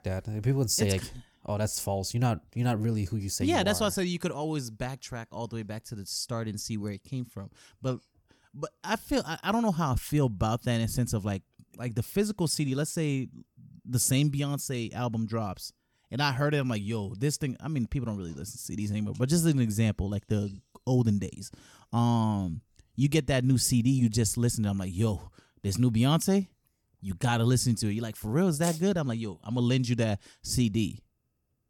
know. that. People can say it's like, c- oh, that's false. You're not you're not really who you say. Yeah, you that's why I said you could always backtrack all the way back to the start and see where it came from. But but I feel I, I don't know how I feel about that in a sense of like like the physical cd let's say the same beyonce album drops and i heard it i'm like yo this thing i mean people don't really listen to cd's anymore but just as an example like the olden days um you get that new cd you just listen to i'm like yo this new beyonce you got to listen to it you are like for real is that good i'm like yo i'm gonna lend you that cd